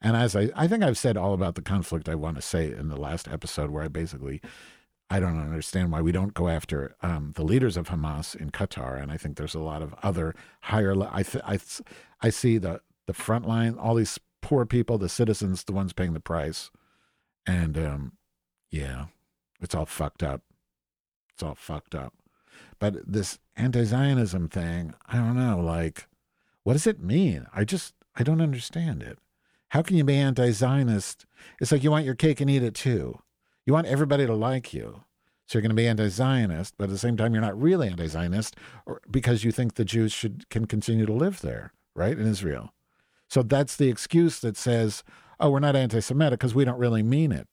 and as I, I think i've said all about the conflict i want to say in the last episode where i basically i don't understand why we don't go after um, the leaders of hamas in qatar and i think there's a lot of other higher i, th- I, th- I see the, the front line all these poor people the citizens the ones paying the price and um, yeah it's all fucked up it's all fucked up but this anti-zionism thing i don't know like what does it mean i just i don't understand it how can you be anti-Zionist? It's like you want your cake and eat it too. You want everybody to like you, so you're going to be anti-Zionist, but at the same time, you're not really anti-Zionist because you think the Jews should can continue to live there, right, in Israel. So that's the excuse that says, "Oh, we're not anti-Semitic because we don't really mean it."